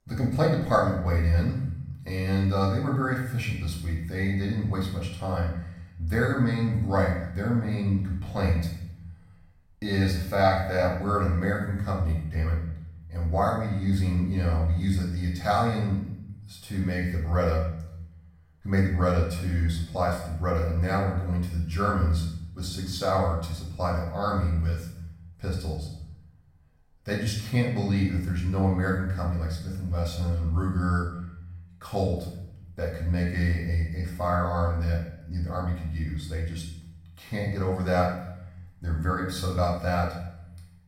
The complaint department weighed in, and uh, they were very efficient this week. They they didn't waste much time. Their main gripe, their main complaint, is the fact that we're an American company, damn it. And why are we using, you know, we use the Italian to make the Beretta who made the Beretta to supply us with the Beretta. And now we're going to the Germans with Sig Sauer to supply the Army with pistols. They just can't believe that there's no American company like Smith & Wesson, Ruger, Colt, that could make a, a, a firearm that you know, the Army could use. They just can't get over that. They're very upset about that.